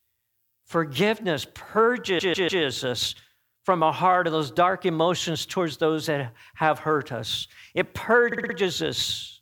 Forgiveness purges us from a heart of those dark emotions towards those that have hurt us, it purges us.